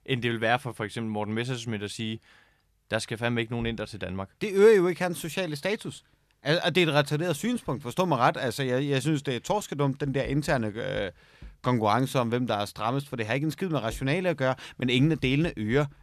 end det vil være for for eksempel Morten Messerschmidt at sige, der skal fandme ikke nogen ind, der til Danmark. Det øger jo ikke hans sociale status. Al- og det er et retarderet synspunkt, forstå mig ret. Altså, jeg, jeg synes, det er torskedumt, den der interne øh, konkurrence om, hvem der er strammest, for det har ikke en skid med rationale at gøre, men ingen af delene øger